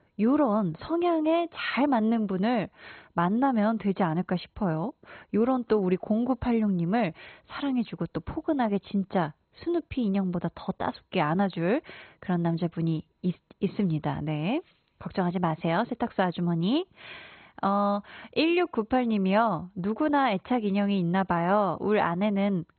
요런 성향에 잘 맞는 분을 만나면 되지 않을까 싶어요. 요런 또 우리 0986님을 사랑해주고 또 포근하게 진짜 스누피 인형보다 더 따숩게 안아줄 그런 남자분이 있, 있습니다 네, 걱정하지 마세요 세탁소 아주머니 어, 1698님이요 누구나 애착 인형이 있나봐요 우리 아내는